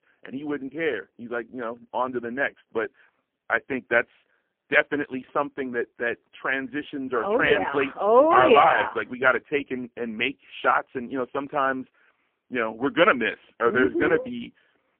and he wouldn't care. He'd like, you know, on to the next. But I think that's. Definitely something that that transitions or oh, translates yeah. oh, to our yeah. lives. Like we gotta take and, and make shots, and you know sometimes, you know we're gonna miss or mm-hmm. there's gonna be,